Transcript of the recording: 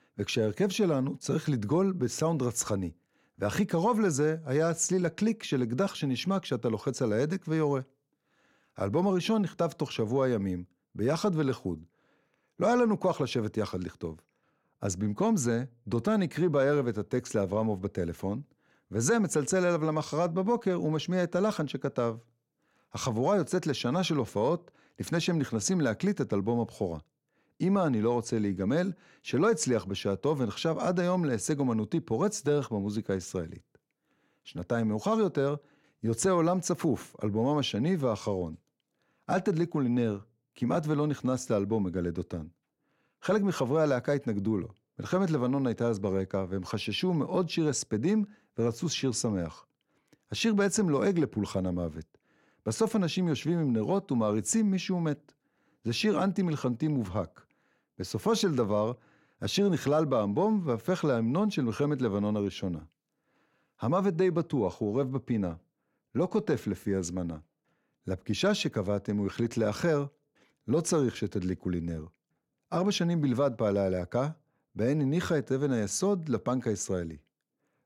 וכשההרכב שלנו צריך לדגול בסאונד רצחני. והכי קרוב לזה, היה הצליל הקליק של אקדח שנשמע כשאתה לוחץ על ההדק ויורה. האלבום הראשון נכתב תוך שבוע ימים. ביחד ולחוד. לא היה לנו כוח לשבת יחד לכתוב. אז במקום זה, דותן הקריא בערב את הטקסט לאברמוב בטלפון, וזה מצלצל אליו למחרת בבוקר ומשמיע את הלחן שכתב. החבורה יוצאת לשנה של הופעות לפני שהם נכנסים להקליט את אלבום הבכורה. אמא, אני לא רוצה להיגמל, שלא הצליח בשעתו ונחשב עד היום להישג אומנותי פורץ דרך במוזיקה הישראלית. שנתיים מאוחר יותר, יוצא עולם צפוף, אלבומם השני והאחרון. אל תדליקו לי נר. כמעט ולא נכנס לאלבום מגלה דותן. חלק מחברי הלהקה התנגדו לו. מלחמת לבנון הייתה אז ברקע, והם חששו מעוד שיר הספדים ורצו שיר שמח. השיר בעצם לועג לפולחן המוות. בסוף אנשים יושבים עם נרות ומעריצים מישהו מת. זה שיר אנטי-מלחמתי מובהק. בסופו של דבר, השיר נכלל באמבום והפך להמנון של מלחמת לבנון הראשונה. המוות די בטוח, הוא עורב בפינה. לא קוטף לפי הזמנה. לפגישה שקבעתם הוא החליט לאחר. לא צריך שתדליקו לי נר. ארבע שנים בלבד פעלה הלהקה, בהן הניחה את אבן היסוד לפאנק הישראלי.